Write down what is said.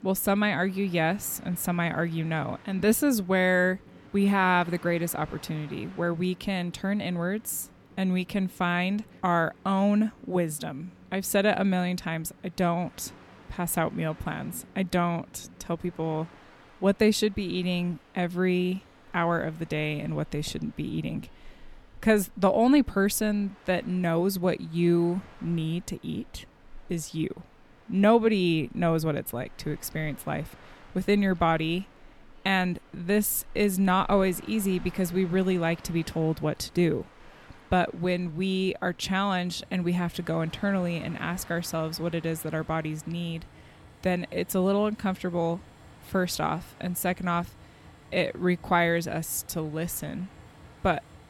Well, some I argue yes, and some I argue no. And this is where we have the greatest opportunity where we can turn inwards and we can find our own wisdom. I've said it a million times. I don't pass out meal plans, I don't tell people what they should be eating every hour of the day and what they shouldn't be eating. Because the only person that knows what you need to eat is you. Nobody knows what it's like to experience life within your body. And this is not always easy because we really like to be told what to do. But when we are challenged and we have to go internally and ask ourselves what it is that our bodies need, then it's a little uncomfortable, first off. And second off, it requires us to listen. But